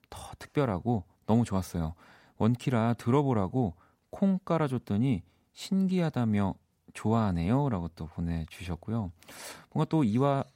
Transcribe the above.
더 특별하고 너무 좋았어요. 원키라 들어보라고 콩 깔아줬더니 신기하다며 좋아하네요. 라고 또 보내주셨고요. 뭔가 또 이와